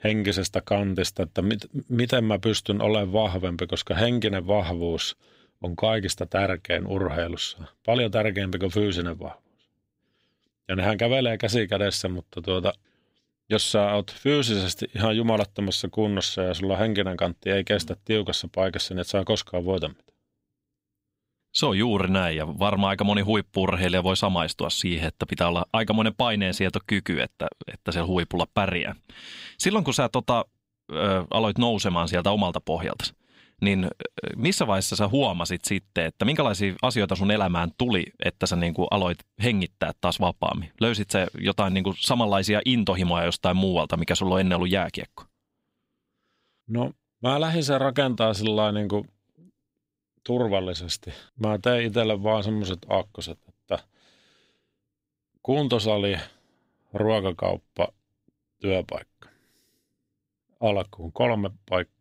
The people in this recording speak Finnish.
henkisestä kantista, että mit, miten mä pystyn olemaan vahvempi, koska henkinen vahvuus on kaikista tärkein urheilussa. Paljon tärkeämpi kuin fyysinen vahvuus. Ja nehän kävelee käsi kädessä, mutta tuota, jos sä oot fyysisesti ihan jumalattomassa kunnossa ja sulla henkinen kantti ei kestä tiukassa paikassa, niin et saa koskaan voita mitään. Se on juuri näin ja varmaan aika moni huippurheilija voi samaistua siihen, että pitää olla aika monen paineen sieltä kyky, että, että siellä huipulla pärjää. Silloin kun sä tota, ö, aloit nousemaan sieltä omalta pohjalta, niin missä vaiheessa sä huomasit sitten, että minkälaisia asioita sun elämään tuli, että sä niinku aloit hengittää taas vapaammin? Löysit sä jotain niinku samanlaisia intohimoja jostain muualta, mikä sulla on ennen ollut jääkiekko? No, mä lähdin sen rakentaa sillä niin kuin turvallisesti. Mä tein itelle vaan semmoiset akkoset, että kuntosali, ruokakauppa, työpaikka. Alkuun kolme